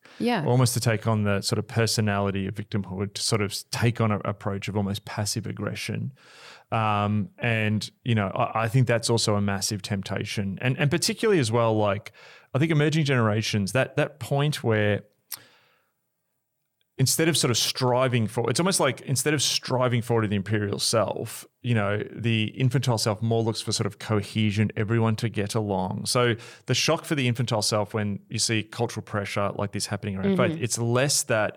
yeah, almost to take on the sort of personality of victimhood, to sort of take on an approach of almost passive aggression. Um, and you know, I, I think that's also a massive temptation, and and particularly as well, like I think emerging generations that that point where instead of sort of striving for it's almost like instead of striving for the imperial self you know the infantile self more looks for sort of cohesion everyone to get along so the shock for the infantile self when you see cultural pressure like this happening around mm-hmm. faith, it's less that